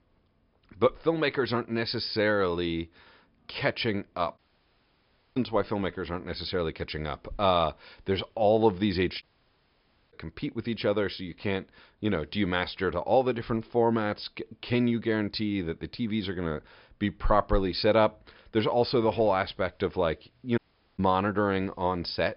But filmmakers aren't necessarily catching up. reasons why filmmakers aren't necessarily catching up. Uh, there's all of these HDR that compete with each other. So you can't, you know, do you master to all the different formats? Can you guarantee that the TVs are going to be properly set up? There's also the whole aspect of like, you monitoring on